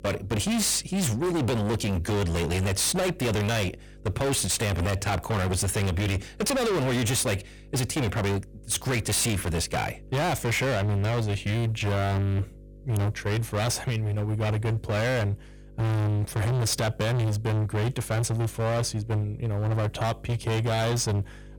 But but he's he's really been looking good lately. And that snipe the other night, the postage stamp in that top corner it was the thing of beauty. It's another one where you just like as a teammate, probably like, it's great to see for this guy. Yeah, for sure. I mean, that was a huge um, you know trade for us. I mean, we know we got a good player and. Um, for him to step in, he's been great defensively for us. He's been, you know, one of our top PK guys, and